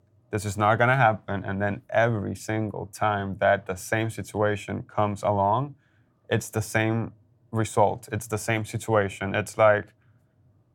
this is not going to happen. And then every single time that the same situation comes along, it's the same result it's the same situation. it's like